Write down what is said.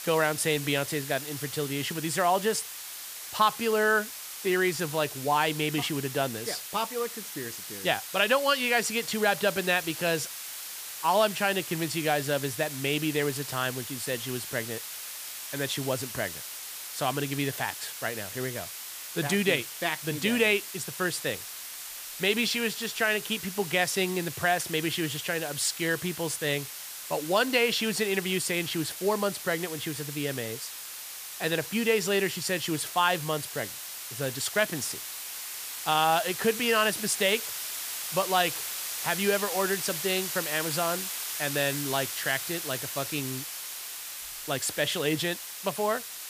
Go around saying Beyonce's got an infertility issue, but these are all just popular theories of like why maybe she would have done this. Yeah, popular conspiracy theories. Yeah, but I don't want you guys to get too wrapped up in that because all I'm trying to convince you guys of is that maybe there was a time when she said she was pregnant and that she wasn't pregnant. So I'm going to give you the facts right now. Here we go. The fact, due date. Fact the media. due date is the first thing. Maybe she was just trying to keep people guessing in the press, maybe she was just trying to obscure people's thing. But one day she was in an interview saying she was four months pregnant when she was at the VMAs, and then a few days later she said she was five months pregnant. It's a discrepancy. Uh, it could be an honest mistake, but like, have you ever ordered something from Amazon and then like tracked it like a fucking like special agent before?